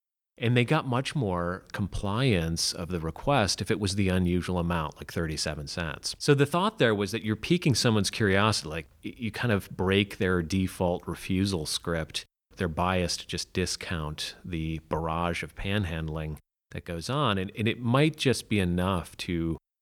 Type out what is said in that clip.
And they got much more compliance of the request if it was the unusual amount, like thirty-seven cents. So the thought there was that you're piquing someone's curiosity, like you kind of break their default refusal script. They're biased to just discount the barrage of panhandling that goes on, and, and it might just be enough to